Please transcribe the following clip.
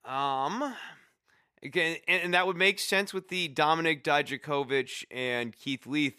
Um, again, and, and that would make sense with the Dominic Dijakovic and Keith Lee